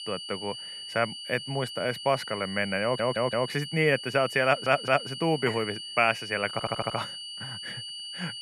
että kun sä et muista edes paskalle mennä. onko se sitten niin, että sä oot siellä se tuubihuivis päässä siellä ka-